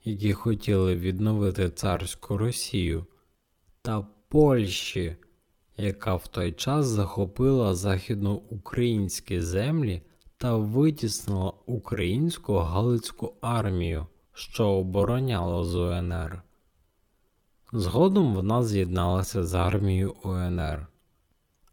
які хотіли відновити царську Росію, та Польщі, яка в той час захопила західноукраїнські землі та витіснила українську Галицьку армію, що обороняло з УНР. Згодом вона з'єдналася з армією УНР.